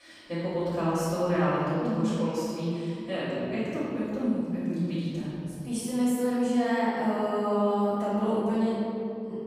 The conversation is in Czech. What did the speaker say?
jako potkala s tou realitou toho uh-huh. školství. Jak, jak to jak to vidíte? Spíš si myslím že Uh, tam bylo úplně